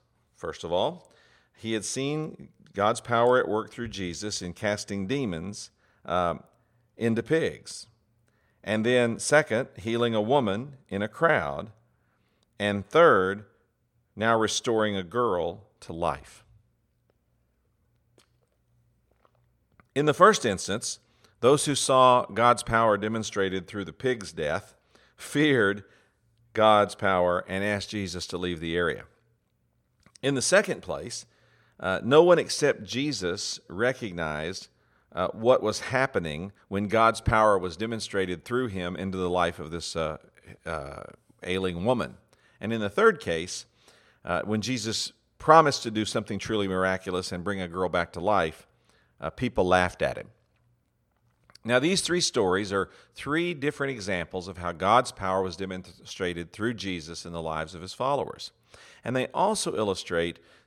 First of all, he had seen. God's power at work through Jesus in casting demons um, into pigs. And then, second, healing a woman in a crowd. And third, now restoring a girl to life. In the first instance, those who saw God's power demonstrated through the pig's death feared God's power and asked Jesus to leave the area. In the second place, uh, no one except Jesus recognized uh, what was happening when God's power was demonstrated through him into the life of this uh, uh, ailing woman. And in the third case, uh, when Jesus promised to do something truly miraculous and bring a girl back to life, uh, people laughed at him. Now, these three stories are three different examples of how God's power was demonstrated through Jesus in the lives of his followers. And they also illustrate.